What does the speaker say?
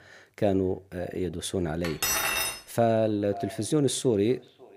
كانوا يدوسون عليه فالتلفزيون السوري